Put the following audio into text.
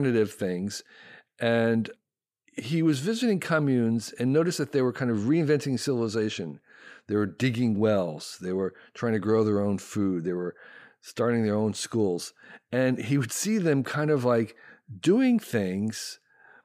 things. And he was visiting communes and noticed that they were kind of reinventing civilization. They were digging wells, they were trying to grow their own food, they were starting their own schools. And he would see them kind of like doing things